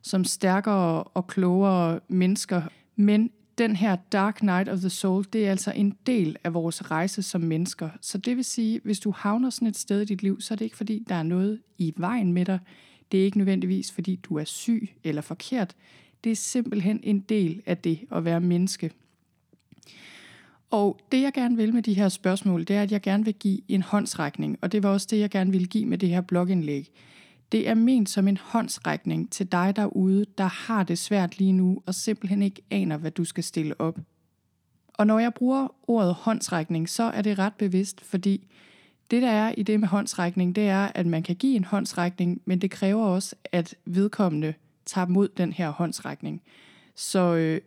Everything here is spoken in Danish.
som stærkere og klogere mennesker. Men den her Dark Night of the Soul, det er altså en del af vores rejse som mennesker. Så det vil sige, hvis du havner sådan et sted i dit liv, så er det ikke, fordi der er noget i vejen med dig. Det er ikke nødvendigvis, fordi du er syg eller forkert, det er simpelthen en del af det at være menneske. Og det, jeg gerne vil med de her spørgsmål, det er, at jeg gerne vil give en håndsrækning. Og det var også det, jeg gerne ville give med det her blogindlæg. Det er ment som en håndsrækning til dig derude, der har det svært lige nu og simpelthen ikke aner, hvad du skal stille op. Og når jeg bruger ordet håndsrækning, så er det ret bevidst, fordi det, der er i det med håndsrækning, det er, at man kan give en håndsrækning, men det kræver også, at vedkommende tager mod den her håndsrækning. Så, øh,